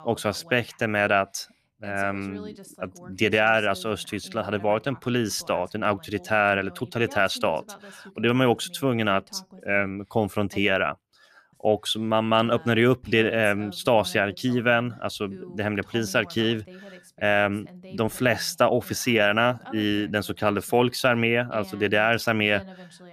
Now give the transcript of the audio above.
också aspekter med att Um, att DDR, alltså Östtyskland, hade varit en polisstat, en auktoritär eller totalitär stat. Och det var man också tvungen att um, konfrontera. Och så man, man öppnade ju upp um, statsarkiven, alltså det hemliga polisarkiv um, De flesta officerarna i den så kallade folksarmé, alltså DDRs armé,